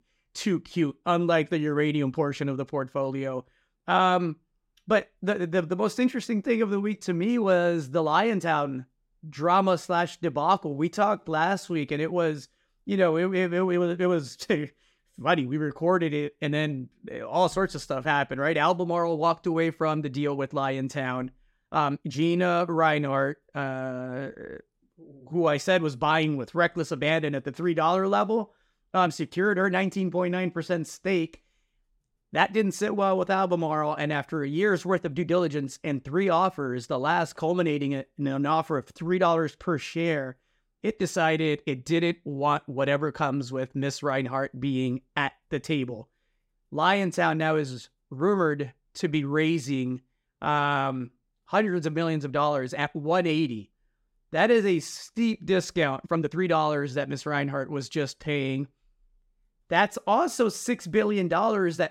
too cute, unlike the uranium portion of the portfolio. Um, but the, the the most interesting thing of the week to me was the Town drama slash debacle. We talked last week, and it was, you know, it, it, it was it was. Buddy, we recorded it and then all sorts of stuff happened, right? Albemarle walked away from the deal with Lion Town. Um, Gina Reinhart, uh, who I said was buying with reckless abandon at the $3 level, um, secured her 19.9% stake. That didn't sit well with Albemarle. And after a year's worth of due diligence and three offers, the last culminating in an offer of $3 per share. It decided it didn't want whatever comes with Miss Reinhardt being at the table. Lion now is rumored to be raising um, hundreds of millions of dollars at 180. That is a steep discount from the three dollars that Miss Reinhardt was just paying. That's also six billion dollars